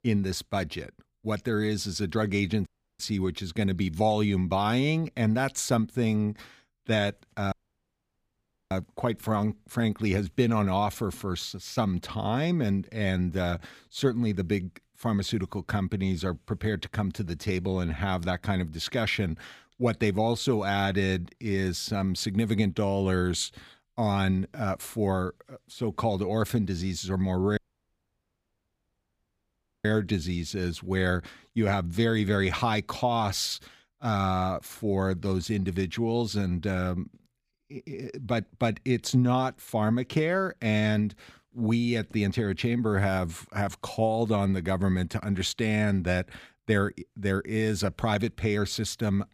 in this budget what there is is a drug agency which is going to be volume buying, and that's something that, uh, quite fr- frankly, has been on offer for s- some time. And and uh, certainly the big pharmaceutical companies are prepared to come to the table and have that kind of discussion. What they've also added is some significant dollars on uh, for so-called orphan diseases or more rare diseases where you have very very high costs. Uh, for those individuals, and um, it, but but it's not pharma care. and we at the Ontario Chamber have have called on the government to understand that there there is a private payer system